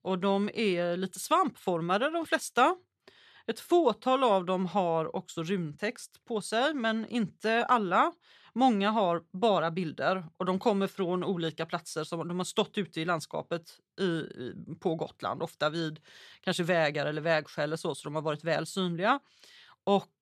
Och De är lite svampformade. de flesta. Ett fåtal av dem har också rymtext på sig, men inte alla. Många har bara bilder och de kommer från olika platser. som De har stått ute i landskapet i, på Gotland, ofta vid kanske vägar eller vägskäl eller så, så de har varit väl synliga.